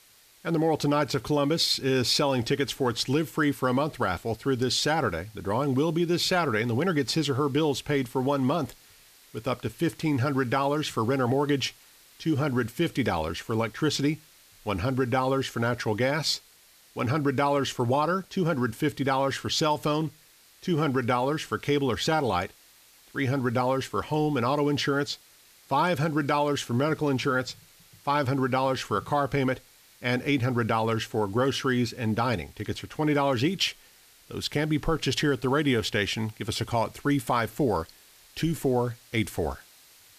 And the Morrilton Knights of Columbus is selling tickets for its Live Free for a Month raffle through this Saturday. The drawing will be this Saturday and the winner gets his or her bills paid for 1 month with up to $1500 for rent or mortgage, $250 for electricity, $100 for natural gas, $100 for water, $250 for cell phone, $200 for cable or satellite. $300 for home and auto insurance, $500 for medical insurance, $500 for a car payment, and $800 for groceries and dining. Tickets are $20 each. Those can be purchased here at the radio station. Give us a call at